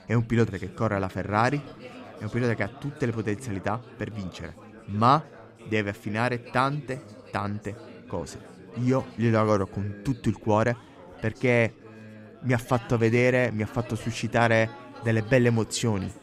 È un pilota che corre alla Ferrari, è un pilota che ha tutte le potenzialità per vincere. Ma deve affinare tante tante cose. Io glielo lavoro con tutto il cuore perché mi ha fatto vedere, mi ha fatto suscitare delle belle emozioni